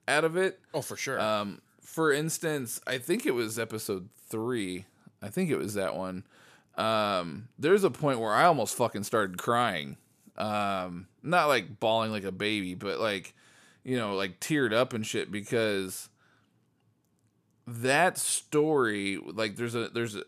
out of it. Oh, for sure. Um, for instance, I think it was episode three. I think it was that one. Um, there's a point where I almost fucking started crying. Um, not like bawling like a baby, but like, you know, like teared up and shit because. That story, like, there's a, there's,